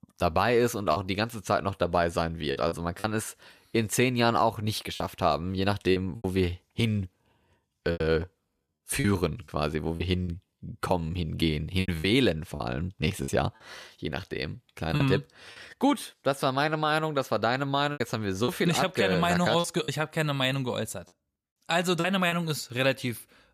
dabei ist und auch die ganze Zeit noch dabei sein wird also man kann es in zehn Jahren auch nicht geschafft haben je nachdem wo wir hinführen äh, quasi wo wir hinkommen hingehen hinwählen vor allem nächstes Jahr je nachdem kleiner hm. Tipp gut das war meine Meinung das war deine Meinung jetzt haben wir so viel ich habe keine Meinung ausge- ich habe keine Meinung geäußert also deine Meinung ist relativ